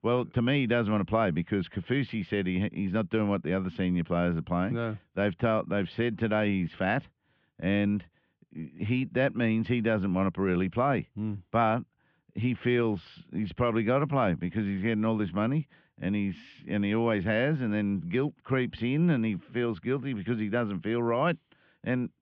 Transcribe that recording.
well to me he doesn't want to play because Kafusi said he, he's not doing what the other senior players are playing no. they've told they've said today he's fat and he that means he doesn't want to really play mm. but he feels he's probably got to play because he's getting all this money and he's and he always has and then guilt creeps in and he feels guilty because he doesn't feel right